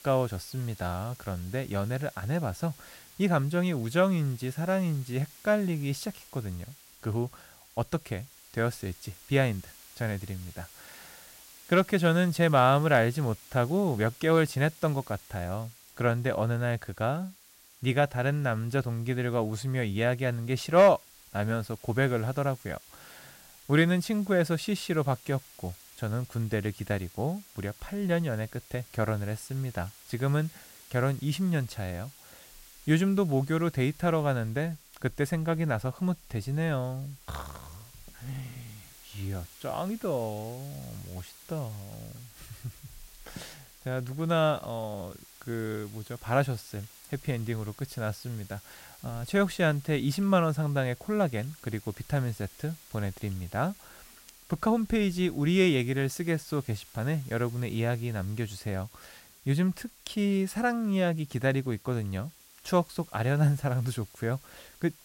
그런데 연애를 안 해봐서 이 감정이 우정인지 사랑인지 헷갈리기 시작했거든요. 그후 어떻게 되었을지 비하인드 전해드립니다. 그렇게 저는 제 마음을 알지 못하고 몇 개월 지냈던 것 같아요. 그런데 어느 날 그가 네가 다른 남자 동기들과 웃으며 이야기하는 게 싫어 라면서 고백을 하더라고요. 우리는 친구에서 cc로 바뀌었고 저는 군대를 기다리고 무려 8년 연애 끝에 결혼을 했습니다. 지금은 결혼 20년 차예요. 요즘도 모교로 데이트하러 가는데 그때 생각이 나서 흐뭇해지네요. 이야, 짱이다. 멋있다. 자, 누구나 어그 뭐죠, 바라셨을 해피엔딩으로 끝이 났습니다. 아, 최혁 씨한테 20만 원 상당의 콜라겐 그리고 비타민 세트 보내드립니다. 북카 홈페이지 우리의 얘기를 쓰겠소 게시판에 여러분의 이야기 남겨주세요. 요즘 특히 사랑 이야기 기다리고 있거든요. 추억 속 아련한 사랑도 좋고요 그,